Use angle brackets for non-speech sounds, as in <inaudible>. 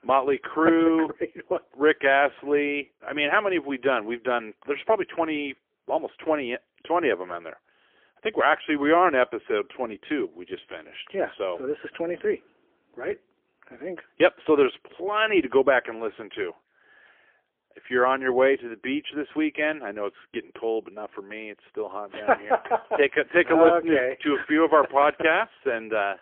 motley crew rick Astley. i mean how many have we done we've done there's probably 20 almost 20, 20 of them in there i think we're actually we are in episode 22 we just finished yeah so. so this is 23 right i think yep so there's plenty to go back and listen to if you're on your way to the beach this weekend i know it's getting cold but not for me it's still hot down here <laughs> take a, take a okay. listen to, to a few of our podcasts <laughs> and uh,